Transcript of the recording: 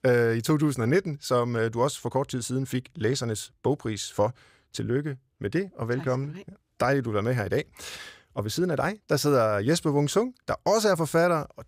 som du også for kort tid siden fik læsernes bogpris for. Tillykke med det, og velkommen. Dejligt, du er med her i dag. Og ved siden af dig, der sidder Jesper Wung der også er forfatter, og